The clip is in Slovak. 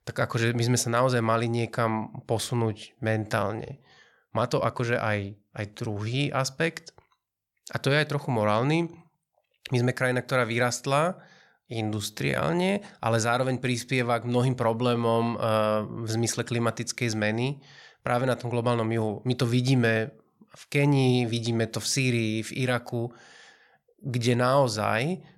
tak akože my sme sa naozaj mali niekam posunúť mentálne. Má to akože aj, aj druhý aspekt a to je aj trochu morálny. My sme krajina, ktorá vyrastla industriálne, ale zároveň prispieva k mnohým problémom v zmysle klimatickej zmeny práve na tom globálnom juhu. My to vidíme v Kenii, vidíme to v Sýrii, v Iraku, kde naozaj